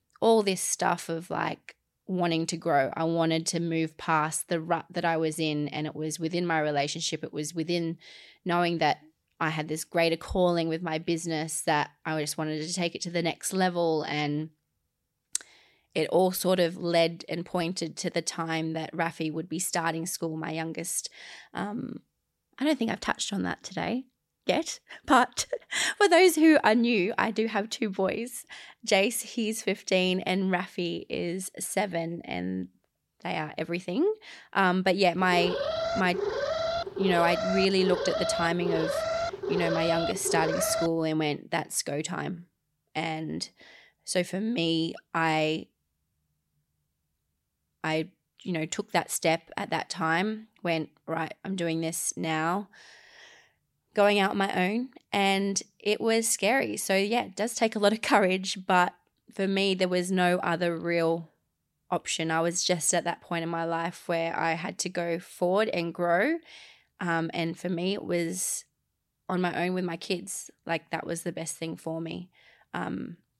all this stuff of like wanting to grow. I wanted to move past the rut that I was in, and it was within my relationship. It was within knowing that I had this greater calling with my business that I just wanted to take it to the next level. And it all sort of led and pointed to the time that Rafi would be starting school, my youngest. Um, I don't think I've touched on that today yet but for those who are new i do have two boys jace he's 15 and rafi is 7 and they are everything um but yeah, my my you know i really looked at the timing of you know my youngest starting school and went that's go time and so for me i i you know took that step at that time went right i'm doing this now Going out on my own and it was scary. So, yeah, it does take a lot of courage. But for me, there was no other real option. I was just at that point in my life where I had to go forward and grow. Um, and for me, it was on my own with my kids. Like that was the best thing for me. Um,